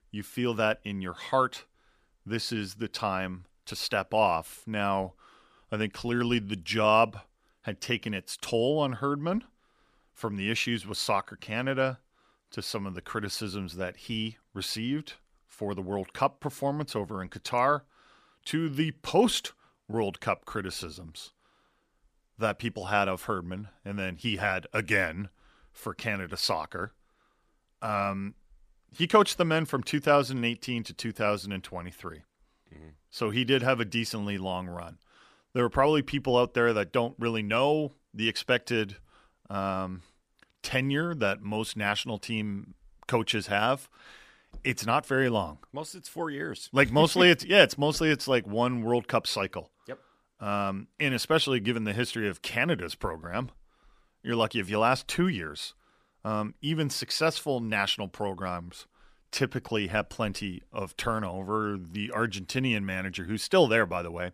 you feel that in your heart. This is the time to step off. Now, I think clearly the job had taken its toll on Herdman from the issues with Soccer Canada to some of the criticisms that he received for the World Cup performance over in Qatar. To the post World Cup criticisms that people had of Herdman, and then he had again for Canada soccer. Um, he coached the men from 2018 to 2023. Mm-hmm. So he did have a decently long run. There are probably people out there that don't really know the expected um, tenure that most national team coaches have. It's not very long. Most it's four years. Like mostly it's yeah, it's mostly it's like one World Cup cycle. Yep. Um, and especially given the history of Canada's program, you're lucky if you last two years. Um, even successful national programs typically have plenty of turnover. The Argentinian manager, who's still there by the way,